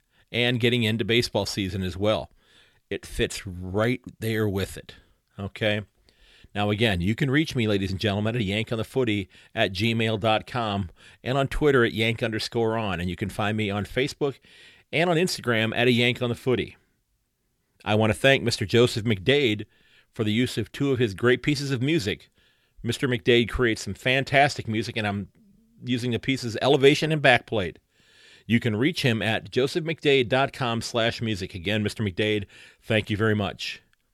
and getting into baseball season as well. It fits right there with it. Okay. Now, again, you can reach me, ladies and gentlemen, at yankonthefooty at gmail.com and on Twitter at yank underscore on. And you can find me on Facebook and on Instagram at a yank on the footy. I want to thank Mr. Joseph McDade for the use of two of his great pieces of music. Mr. McDade creates some fantastic music, and I'm using the pieces Elevation and Backplate. You can reach him at josephmcdade.com slash music. Again, Mr. McDade, thank you very much.